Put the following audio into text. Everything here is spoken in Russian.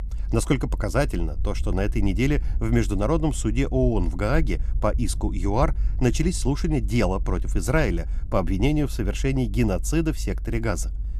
Насколько показательно то, что на этой неделе в Международном суде ООН в Гааге по иску ЮАР начались слушания дела против Израиля по обвинению в совершении геноцида в секторе газа.